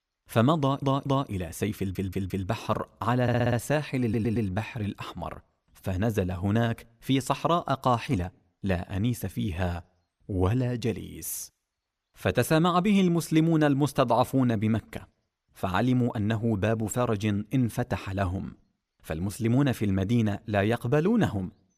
فمضى إلى سيف البحر على ساحل البحر الأحمر فنزل هناك في صحراء قاحله لا انيس فيها ولا جليس فتسامع به المسلمون المستضعفون بمكه فعلموا انه باب فرج انفتح لهم فالمسلمون في المدينه لا يقبلونهم